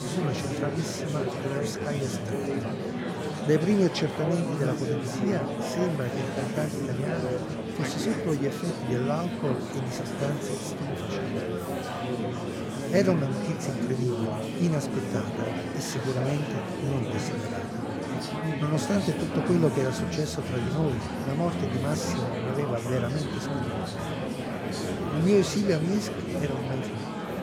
sulla centralissima Tverskaya Street. Dai primi accertamenti della polizia sembra che il cantante italiano fosse sotto gli effetti dell'alcol e di sostanze stupefacenti. Era una notizia incredibile, inaspettata e sicuramente non desiderata. Nonostante tutto quello che era successo tra di noi, la morte di Massimo mi aveva veramente sconvolto. Il mio esilio a Minsk era ormai finito.